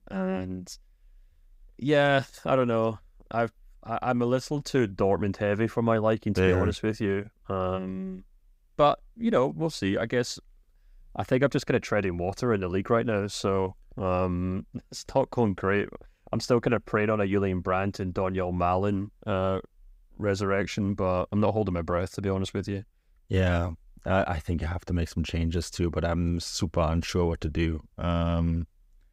and yeah, I don't know. I've I'm a little too Dortmund heavy for my liking to there. be honest with you. Um but you know, we'll see. I guess I think I'm just kinda treading water in the league right now, so um it's not going great. I'm still kinda praying on a julian Brandt and Daniel Malin uh resurrection, but I'm not holding my breath to be honest with you. Yeah. I think I have to make some changes too, but I'm super unsure what to do. Um